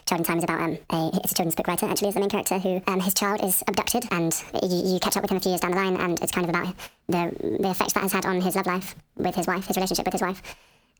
Child in Time is about um a, it's a children's book writer actually is the main character who, um, his child is abducted and you you catch up with him a few years down the line and it's kind of about the the effects that has had on his love life with his wife, his relationship with his wife,